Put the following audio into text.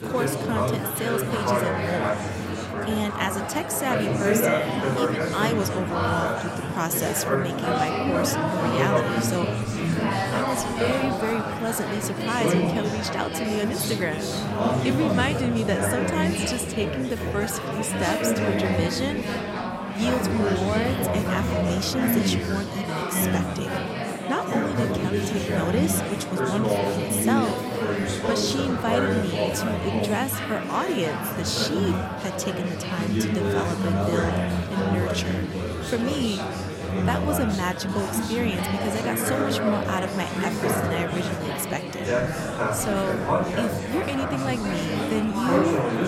course content, sales pages, and more. And as a tech savvy person, even I was overwhelmed with the process for making my course a reality. So I was very, very pleasantly surprised when Kelly reached out to me on Instagram. It reminded me that sometimes just taking the first few steps towards your vision yields rewards and affirmations that you weren't even expecting. Not only did Kelly take notice, which was wonderful in itself, but she invited me to address her audience that she had taken the time to develop and build and nurture. For me, that was a magical experience because I got so much more out of my efforts than I originally expected. So, if you're anything like me, then you